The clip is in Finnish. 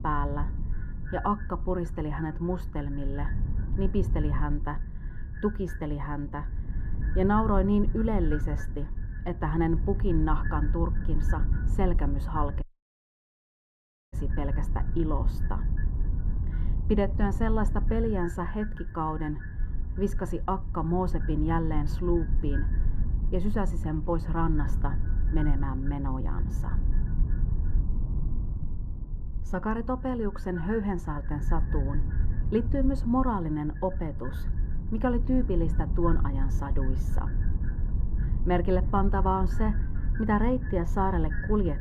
päällä, ja akka puristeli hänet mustelmille, nipisteli häntä, tukisteli häntä ja nauroi niin ylellisesti, että hänen pukin nahkan turkkinsa selkämys halkesi pelkästä ilosta. Pidettyään sellaista peliänsä hetkikauden, viskasi akka Moosepin jälleen sluuppiin ja sysäsi sen pois rannasta menemään menojansa. Sakari Topeliuksen satuun liittyy myös moraalinen opetus, mikä oli tyypillistä tuon ajan saduissa. Merkille pantava on se, mitä reittiä saarelle